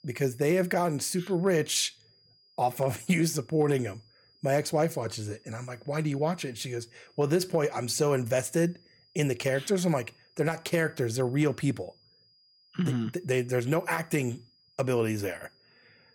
because they have gotten super rich off of you supporting them my ex-wife watches it and I'm like why do you watch it she goes well at this point I'm so invested in the characters I'm like they're not characters; they're real people. Mm-hmm. They, they, there's no acting abilities there.